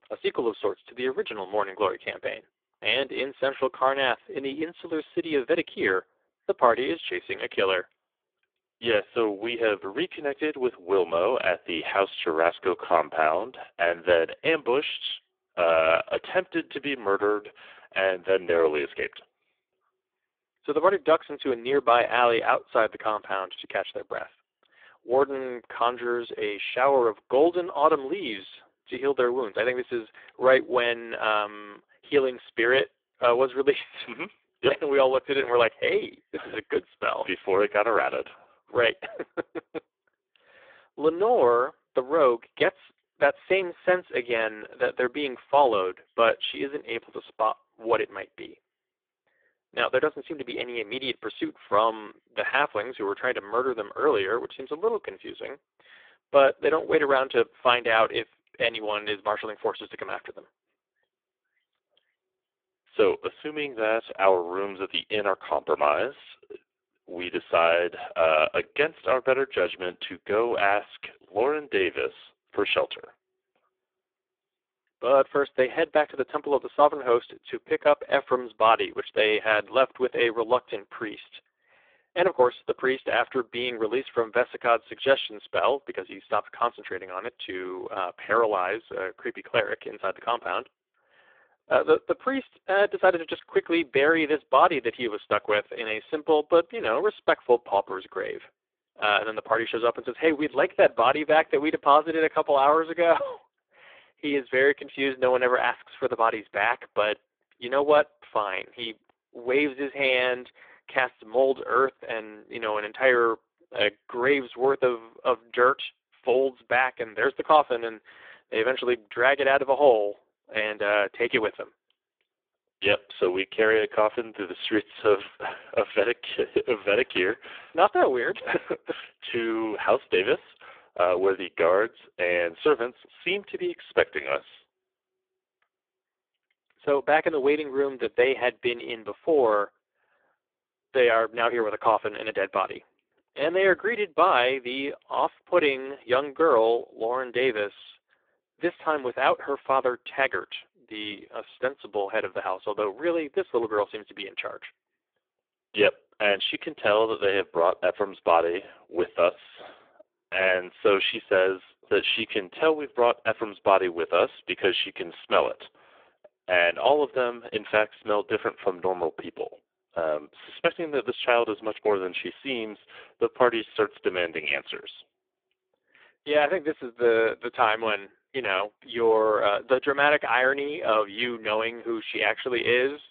a sequel of sorts to the original Morning Glory campaign, and in central Carnath, in the insular city of Vedikir, the party is chasing a killer. Yeah, so we have reconnected with Wilmo at the House Tarasco compound and then ambushed, uh, attempted to be murdered, and then narrowly escaped. So the party ducks into a nearby alley outside the compound to catch their breath. Warden conjures a shower of golden autumn leaves to heal their wounds. I think this is right when um, Healing Spirit uh, was released. Mm-hmm. Yep. and we all looked at it and we're like, hey, this is a good spell. Before it got errated. Right. Lenore, the rogue, gets that same sense again that they're being followed, but she isn't able to spot what it might be. Now, there doesn't seem to be any immediate pursuit from the halflings who were trying to murder them earlier, which seems a little confusing, but they don't wait around to find out if anyone is marshaling forces to come after them. So, assuming that our rooms at the inn are compromised. We decide, uh, against our better judgment, to go ask Lauren Davis for shelter. But first, they head back to the Temple of the Sovereign Host to pick up Ephraim's body, which they had left with a reluctant priest. And of course, the priest, after being released from Vesicod's suggestion spell, because he stopped concentrating on it to uh, paralyze a creepy cleric inside the compound. Uh, the, the priest uh, decided to just quickly bury this body that he was stuck with in a simple but, you know, respectful pauper's grave. Uh, and then the party shows up and says, Hey, we'd like that body back that we deposited a couple hours ago. he is very confused. No one ever asks for the body's back, but you know what? Fine. He waves his hand, casts mold earth, and, you know, an entire uh, grave's worth of, of dirt folds back, and there's the coffin. And they eventually drag it out of a hole. And uh, take it with them. Yep. So we carry a coffin through the streets of of Vedicir. Of Vedic Not that weird. to House Davis, uh, where the guards and servants seem to be expecting us. So back in the waiting room that they had been in before, they are now here with a coffin and a dead body, and they are greeted by the off-putting young girl Lauren Davis. This time without her father, Taggart, the ostensible head of the house, although really this little girl seems to be in charge. Yep, and she can tell that they have brought Ephraim's body with us. And so she says that she can tell we've brought Ephraim's body with us because she can smell it. And all of them, in fact, smell different from normal people. Um, suspecting that this child is much more than she seems, the party starts demanding answers. Yeah, I think this is the, the time when you know your uh, the dramatic irony of you knowing who she actually is